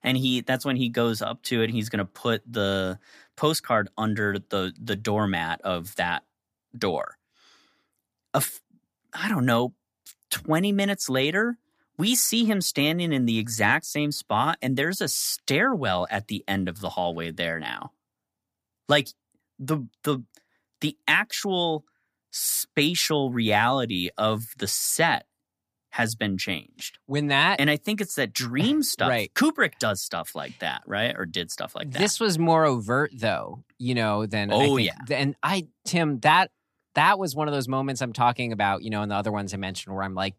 and he that's when he goes up to it and he's gonna put the postcard under the the doormat of that door. A f- I don't know 20 minutes later we see him standing in the exact same spot and there's a stairwell at the end of the hallway there now. Like the the the actual spatial reality of the set has been changed when that, and I think it's that dream stuff. Right. Kubrick does stuff like that, right, or did stuff like that. This was more overt, though. You know, than oh I think. yeah, and I Tim that that was one of those moments I'm talking about. You know, and the other ones I mentioned where I'm